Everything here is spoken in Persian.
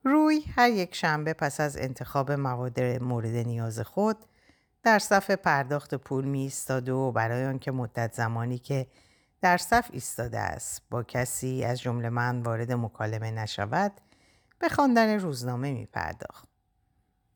روی هر یک شنبه پس از انتخاب مواد مورد نیاز خود در صف پرداخت پول می استاد و برای آنکه مدت زمانی که در صف ایستاده است با کسی از جمله من وارد مکالمه نشود به خواندن روزنامه می پرداخت.